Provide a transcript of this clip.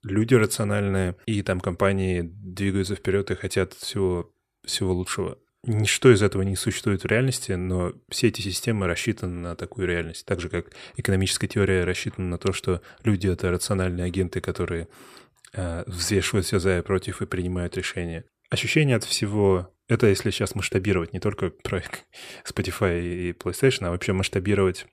люди рациональные, и там компании двигаются вперед и хотят всего всего лучшего. Ничто из этого не существует в реальности, но все эти системы рассчитаны на такую реальность. Так же, как экономическая теория рассчитана на то, что люди — это рациональные агенты, которые взвешивают все за и против и принимают решения. Ощущение от всего — это если сейчас масштабировать не только проект Spotify и PlayStation, а вообще масштабировать